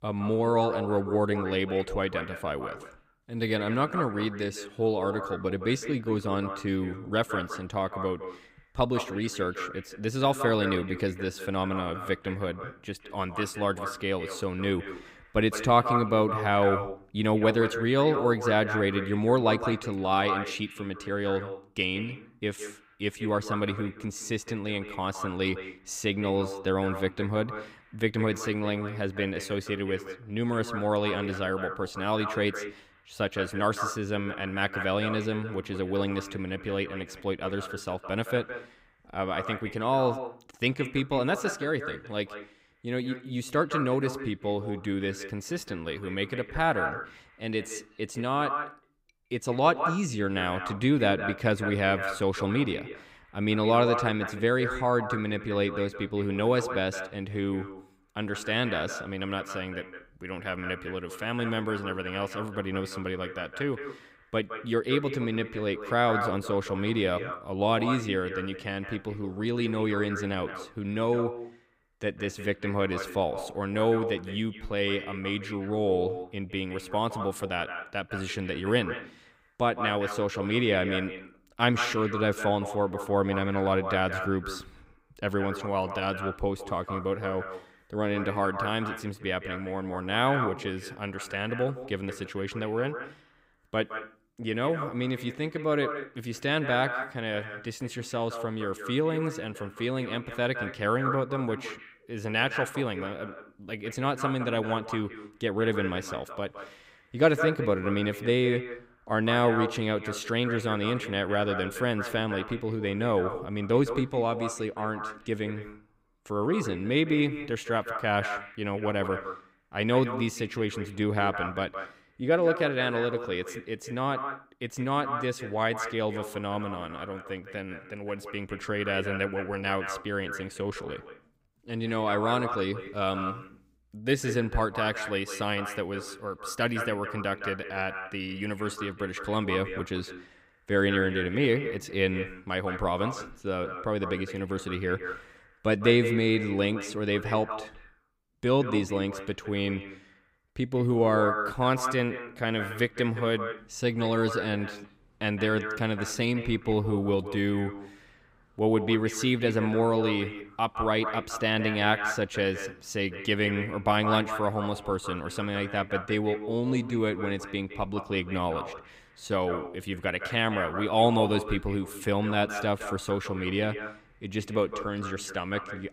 a moral and rewarding label to identify with. And again, I'm not going to read this whole article, but it basically goes on to reference and talk about published research. It's this is all fairly new because this phenomena of victimhood, just on this large of a scale, is so new. But it's talking about how. You know whether it's real or exaggerated, you're more likely to lie and cheat for material gain if if you are somebody who consistently and constantly signals their own victimhood. Victimhood signaling has been associated with numerous morally undesirable personality traits, such as narcissism and Machiavellianism, which is a willingness to manipulate and exploit others for self benefit. Uh, I think we can all think of people, and that's the scary thing. Like. You know, you start to notice people who do this consistently, who make it a pattern. And it's it's not it's a lot easier now to do that because we have social media. I mean, a lot of the time it's very hard to manipulate those people who know us best and who understand us. I mean, I'm not saying that we don't have manipulative family members and everything else. Everybody knows somebody like that too. But you're able to manipulate crowds on social media a lot easier than you can people who really know your ins and outs, who know that this victimhood is false or know that you play a major role in being responsible for that that position that you're in. But now with social media, I mean, I'm sure that I've fallen for it before. I mean, I'm in a lot of dads groups. Every once in a while dads will post talking about how they're running into hard times. It seems to be happening more and more now, which is understandable given the situation that we're in. But, you know, I mean, if you think about it, if you stand back, kind of distance yourselves from your feelings and from feeling empathetic and caring about them, which is a natural feeling. Like it's not something that I want to get rid of in myself. But you got to think about it. I mean, if they are now reaching out to strangers on the internet rather than friends, family, people who they know. I mean, those people obviously aren't giving for a reason. Maybe they're strapped for cash. You know, whatever. I know that these situations do happen, but you got to look at it analytically. It's it's not it's not this wide scale of a phenomenon. I don't think than than what it's being portrayed as and that what we're now experiencing socially and you know ironically um, this is in part to actually science that was or studies that were conducted at the university of british columbia which is very near and dear to me it's in my home province it's the, probably the biggest university here but they've made links or they've helped build these links between people who are constant kind of victimhood signalers and and they're kind of the same people who will do what would be received as a morally Upright, upstanding acts such as, say, giving or buying lunch for a homeless person or something like that, but they will only do it when it's being publicly acknowledged. So if you've got a camera, we all know those people who film that stuff for social media. It just about turns your